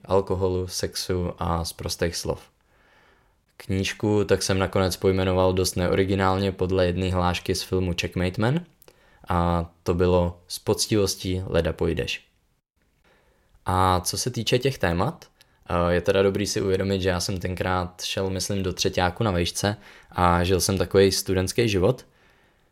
alkoholu, sexu a z prostých slov. Knížku tak jsem nakonec pojmenoval dost neoriginálně podle jedné hlášky z filmu Checkmate Man a to bylo s poctivostí leda pojdeš. A co se týče těch témat, je teda dobrý si uvědomit, že já jsem tenkrát šel, myslím, do třetíku na vejšce a žil jsem takový studentský život,